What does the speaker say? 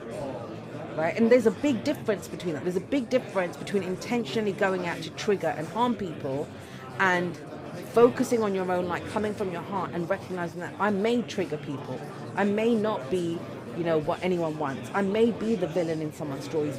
right and there's a big difference between that there's a big difference between intentionally going out to trigger and harm people and focusing on your own like coming from your heart and recognizing that i may trigger people i may not be you know what anyone wants i may be the villain in someone's stories